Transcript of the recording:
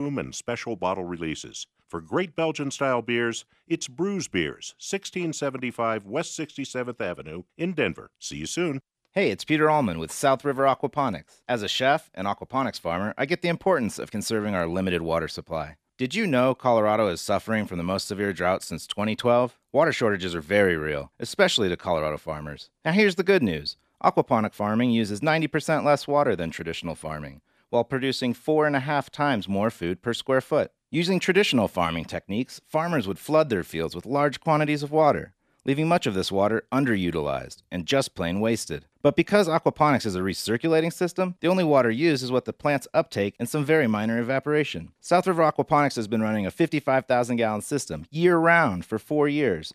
and special bottle releases. For great Belgian-style beers, it's Brews Beers, 1675 West 67th Avenue in Denver. See you soon. Hey, it's Peter Allman with South River Aquaponics. As a chef and aquaponics farmer, I get the importance of conserving our limited water supply. Did you know Colorado is suffering from the most severe drought since 2012? Water shortages are very real, especially to Colorado farmers. Now here's the good news aquaponic farming uses 90% less water than traditional farming, while producing 4.5 times more food per square foot. Using traditional farming techniques, farmers would flood their fields with large quantities of water. Leaving much of this water underutilized and just plain wasted. But because aquaponics is a recirculating system, the only water used is what the plants uptake and some very minor evaporation. South River Aquaponics has been running a 55,000 gallon system year round for four years,